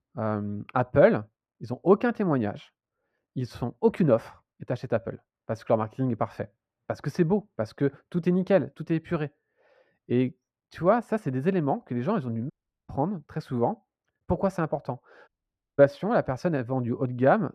Apple, ils n'ont aucun témoignage, ils font aucune offre et t'achètes Apple. Parce que leur marketing est parfait, parce que c'est beau, parce que tout est nickel, tout est épuré. Et tu vois, ça, c'est des éléments que les gens, ils ont du mal comprendre très souvent pourquoi c'est important. rénovation, la personne, elle vend du haut de gamme,